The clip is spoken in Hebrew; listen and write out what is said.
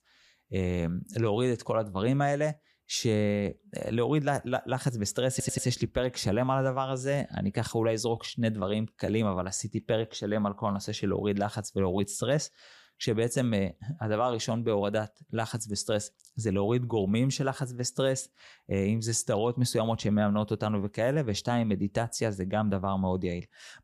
להוריד את כל הדברים האלה, שלהוריד לחץ וסטרס יש לי פרק שלם על הדבר הזה, אני ככה אולי אזרוק שני דברים קלים אבל עשיתי פרק שלם על כל הנושא של להוריד לחץ ולהוריד סטרס, שבעצם הדבר הראשון בהורדת לחץ וסטרס זה להוריד גורמים של לחץ וסטרס, אם זה סדרות מסוימות שמאמנות אותנו וכאלה, ושתיים מדיטציה זה גם דבר מאוד יעיל.